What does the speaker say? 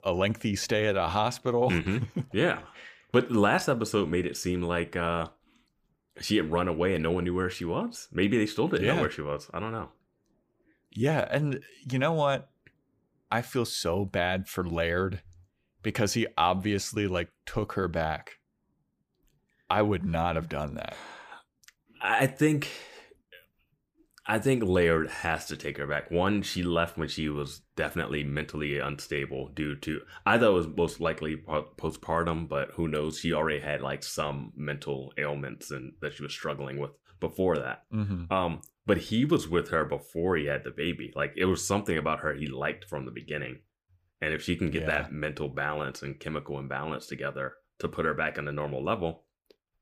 a lengthy stay at a hospital. Mm-hmm. yeah. But the last episode made it seem like uh, she had run away and no one knew where she was. Maybe they still didn't yeah. know where she was. I don't know. Yeah. And you know what? i feel so bad for laird because he obviously like took her back i would not have done that i think i think laird has to take her back one she left when she was definitely mentally unstable due to i thought it was most likely postpartum but who knows she already had like some mental ailments and that she was struggling with before that mm-hmm. um but he was with her before he had the baby like it was something about her he liked from the beginning and if she can get yeah. that mental balance and chemical imbalance together to put her back on a normal level